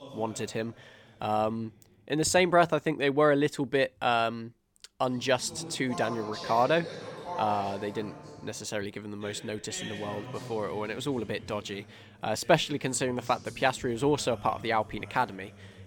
wanted him. Um, in the same breath, I think they were a little bit. Um, Unjust to Daniel Ricciardo, uh, they didn't necessarily give him the most notice in the world before it all, and it was all a bit dodgy. Uh, especially considering the fact that Piastri was also a part of the Alpine Academy,